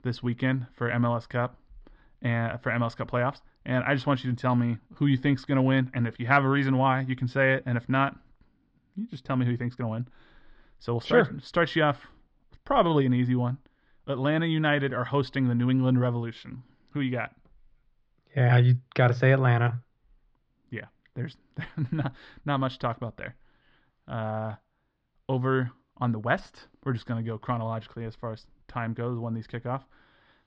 this weekend for MLS Cup and for MLS Cup playoffs. And I just want you to tell me who you think is going to win. And if you have a reason why, you can say it. And if not, you just tell me who you think's going to win. So we'll start, sure. start you off with probably an easy one. Atlanta United are hosting the New England Revolution. Who you got? Yeah, you got to say Atlanta. Yeah, there's not, not much to talk about there. Uh, over on the West, we're just going to go chronologically as far as time goes when these kick off.